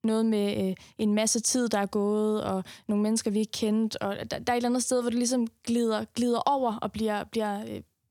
noget med øh, en masse tid der er gået og nogle mennesker vi ikke kender og der, der er et eller andet sted hvor det ligesom glider, glider over og bliver,